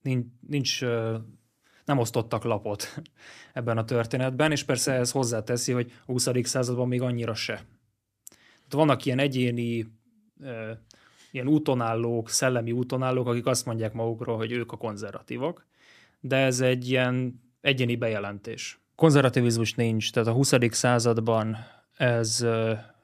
Nincs, nem osztottak lapot ebben a történetben, és persze ez hozzáteszi, hogy a 20. században még annyira se. Hát vannak ilyen egyéni, ilyen útonállók, szellemi útonállók, akik azt mondják magukról, hogy ők a konzervatívak, de ez egy ilyen egyéni bejelentés. Konzervativizmus nincs, tehát a 20. században ez